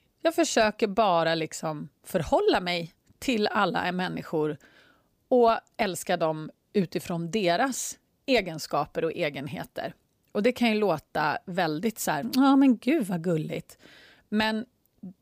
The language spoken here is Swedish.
jag försöker bara liksom förhålla mig till alla människor och älska dem utifrån deras egenskaper och egenheter. Och Det kan ju låta väldigt så här... Ja, oh, men gud vad gulligt. Men